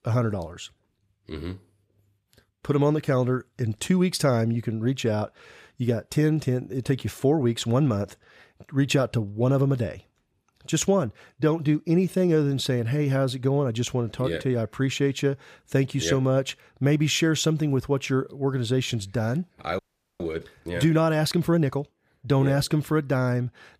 a $100 mm-hmm. put them on the calendar in two weeks' time you can reach out you got 10 10 it take you four weeks one month reach out to one of them a day just one don't do anything other than saying hey how's it going i just want to talk yeah. to you i appreciate you thank you yeah. so much maybe share something with what your organization's done i would yeah. do not ask them for a nickel don't yeah. ask them for a dime